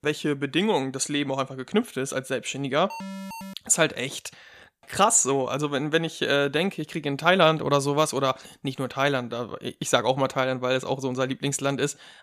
welche Bedingungen das Leben auch einfach geknüpft ist als Selbstständiger, ist halt echt krass so. Also, wenn, wenn ich äh, denke, ich kriege in Thailand oder sowas oder nicht nur Thailand, ich sage auch mal Thailand, weil es auch so unser Lieblingsland ist,